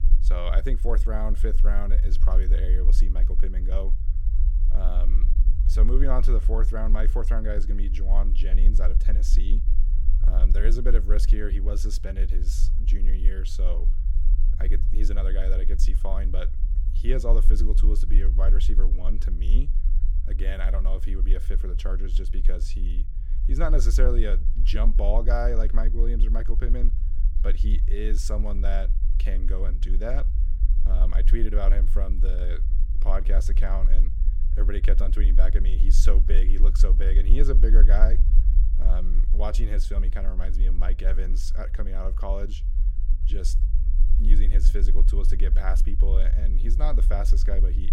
So I think fourth round, fifth round is probably the area we'll see Michael Pittman go. Um, so moving on to the fourth round, my fourth round guy is going to be Juwan Jennings out of Tennessee. Um, there is a bit of risk here. He was suspended his junior year, so I could. He's another guy that I could see falling, but he has all the physical tools to be a wide receiver. One to me, again, I don't know if he would be a fit for the Chargers just because he he's not necessarily a jump ball guy like Mike Williams or Michael Pittman, but he is someone that. Can go and do that. Um, I tweeted about him from the podcast account, and everybody kept on tweeting back at me. He's so big. He looks so big, and he is a bigger guy. Um, watching his film, he kind of reminds me of Mike Evans at, coming out of college, just using his physical tools to get past people. And he's not the fastest guy, but he